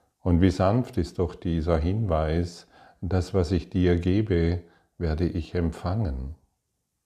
Und wie sanft ist doch dieser Hinweis, dass was ich dir gebe, werde ich empfangen.